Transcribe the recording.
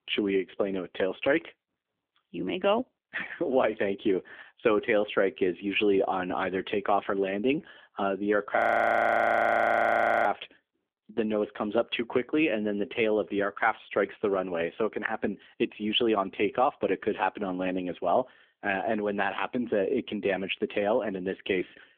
should we explain a tail strike you may go why thank you so tail strike is usually on either takeoff or landing uh, the aircraft the nose comes up too quickly, and then the tail of the aircraft strikes the runway. So it can happen. It's usually on takeoff, but it could happen on landing as well. Uh, and when that happens, uh, it can damage the tail. And in this case,